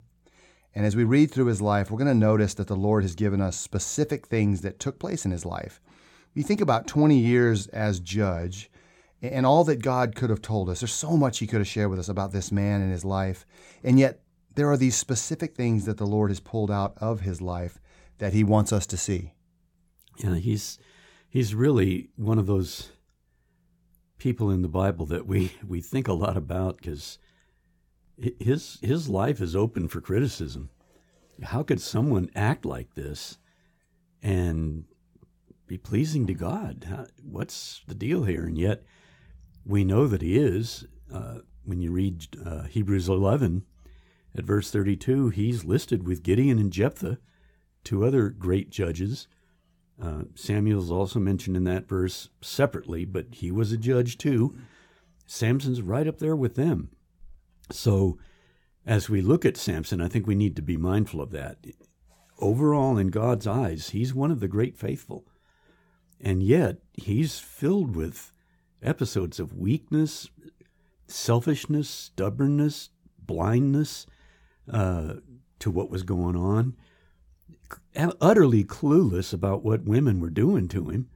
And as we read through his life, we're going to notice that the Lord has given us specific things that took place in his life. You think about 20 years as judge and all that God could have told us. There's so much he could have shared with us about this man and his life. And yet, there are these specific things that the Lord has pulled out of his life that he wants us to see. Yeah, he's He's really one of those people in the Bible that we, we think a lot about because his, his life is open for criticism. How could someone act like this and be pleasing to God? What's the deal here? And yet, we know that he is. Uh, when you read uh, Hebrews 11 at verse 32, he's listed with Gideon and Jephthah, two other great judges. Uh, Samuel's also mentioned in that verse separately, but he was a judge too. Samson's right up there with them. So as we look at Samson, I think we need to be mindful of that. Overall, in God's eyes, he's one of the great faithful. And yet, he's filled with episodes of weakness selfishness, stubbornness, blindness uh, to what was going on, C- utterly clueless about what women were doing to him.